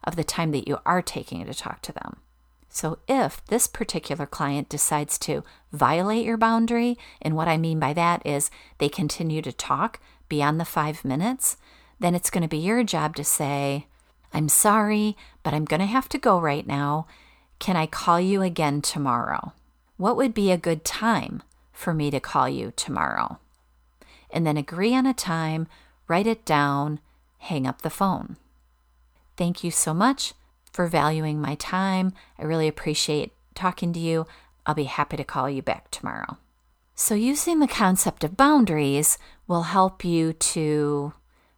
of the time that you are taking to talk to them. So, if this particular client decides to violate your boundary, and what I mean by that is they continue to talk beyond the five minutes, then it's going to be your job to say, I'm sorry, but I'm going to have to go right now. Can I call you again tomorrow? What would be a good time for me to call you tomorrow? And then agree on a time, write it down. Hang up the phone. Thank you so much for valuing my time. I really appreciate talking to you. I'll be happy to call you back tomorrow. So, using the concept of boundaries will help you to